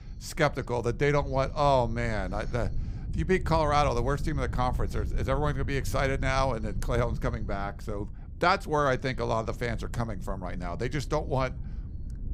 skeptical that they don't want. Oh man, I, the, if you beat Colorado, the worst team in the conference. Is, is everyone going to be excited now? And then Clay Helton's coming back, so that's where I think a lot of the fans are coming from right now. They just don't want